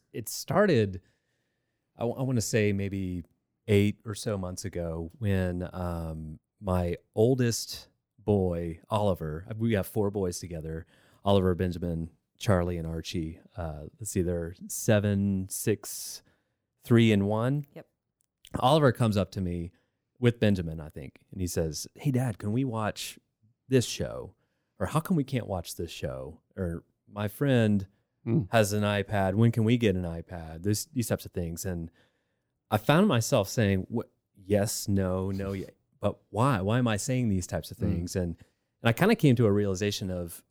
it's, it started, I, w- I want to say maybe eight or so months ago when um, my oldest boy, Oliver, we have four boys together Oliver, Benjamin, Charlie, and Archie. Uh, let's see, they're seven, six, three, and one. Yep. Oliver comes up to me with Benjamin, I think, and he says, Hey, dad, can we watch this show? Or how come we can't watch this show? Or my friend mm. has an iPad. When can we get an iPad? These these types of things, and I found myself saying, what? Yes, no, no, yeah. But why? Why am I saying these types of things? Mm. And and I kind of came to a realization of